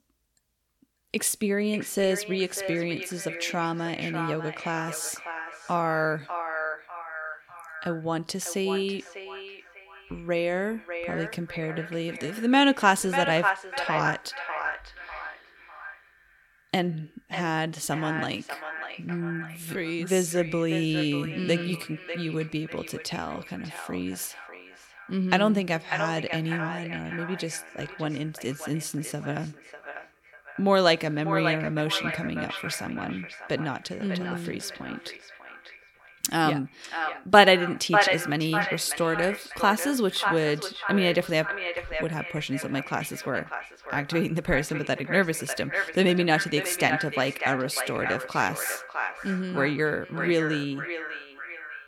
experiences re-experiences of trauma in a yoga class are i want to say rare Probably comparatively, if the amount of classes that I've taught and had someone like v- visibly, mm-hmm. like you can, you would be able to tell, kind of freeze. Mm-hmm. I don't think I've had anyone, or maybe just like one in- instance of a more like a memory or emotion coming up for someone, but not to the, mm-hmm. to the freeze point. Um, yeah. But I didn't teach as many restorative classes, which would I mean I definitely have, would have portions of my classes were activating the parasympathetic nervous system, but maybe not to the extent of like a restorative class mm-hmm. where you're yes. really